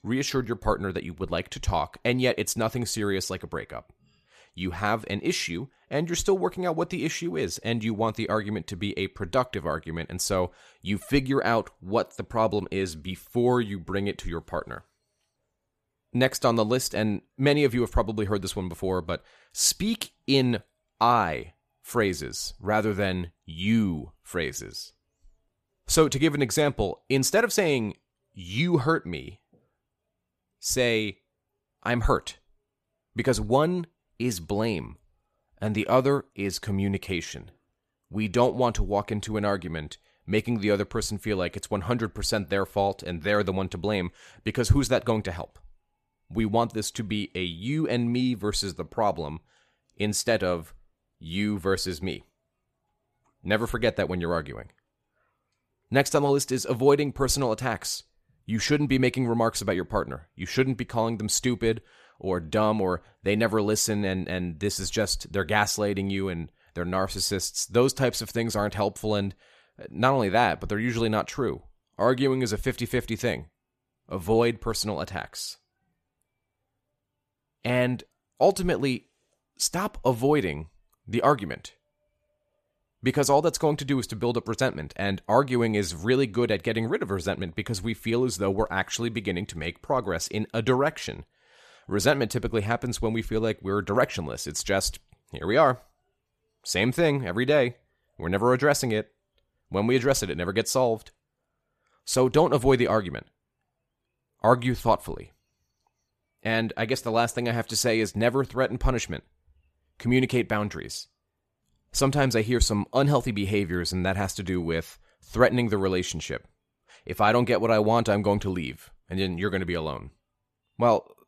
reassured your partner that you would like to talk, and yet it's nothing serious like a breakup. You have an issue, and you're still working out what the issue is, and you want the argument to be a productive argument, and so you figure out what the problem is before you bring it to your partner. Next on the list, and many of you have probably heard this one before, but speak in I phrases rather than you phrases. So, to give an example, instead of saying, you hurt me, say, I'm hurt. Because one is blame and the other is communication. We don't want to walk into an argument making the other person feel like it's 100% their fault and they're the one to blame, because who's that going to help? We want this to be a you and me versus the problem instead of you versus me. Never forget that when you're arguing. Next on the list is avoiding personal attacks. You shouldn't be making remarks about your partner. You shouldn't be calling them stupid or dumb or they never listen and, and this is just, they're gaslighting you and they're narcissists. Those types of things aren't helpful. And not only that, but they're usually not true. Arguing is a 50 50 thing. Avoid personal attacks. And ultimately, stop avoiding the argument. Because all that's going to do is to build up resentment. And arguing is really good at getting rid of resentment because we feel as though we're actually beginning to make progress in a direction. Resentment typically happens when we feel like we're directionless. It's just, here we are. Same thing every day. We're never addressing it. When we address it, it never gets solved. So don't avoid the argument. Argue thoughtfully. And I guess the last thing I have to say is never threaten punishment, communicate boundaries. Sometimes I hear some unhealthy behaviors, and that has to do with threatening the relationship. If I don't get what I want, I'm going to leave, and then you're going to be alone. Well,